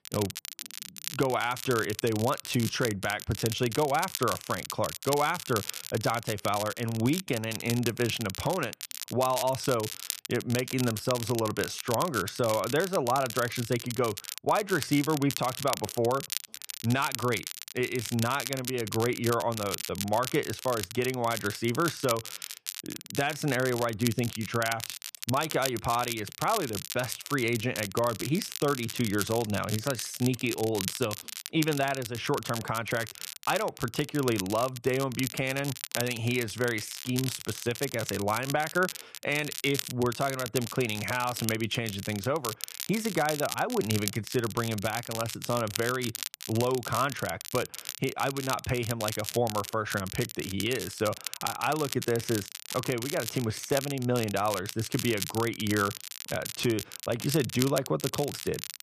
know, Go after if they want to trade back potentially. Go after a Frank Clark. Go after a Dante Fowler and weaken an in division opponent while also making themselves a little bit stronger. So there's a lot of directions they could go. Wide receiver we've talked about before. Not great. It's not going to be a great year on the the market as far as getting wide receivers. So that's an area where I do think you draft mike ayupati is probably their best free agent at guard but he's 32 years old now he's like sneaky old so even that is a short-term contract i don't particularly love dayon buchanan i think he is very scheme specific as a linebacker and if we're talking about them cleaning house and maybe changing things over he's a guy that i wouldn't even consider bringing back unless it's on a very Low contract, but he, I would not pay him like a former first round pick that he is. So I, I look at this as okay, we got a team with 70 million dollars. This could be a great year uh, to, like you said, do like what the Colts did,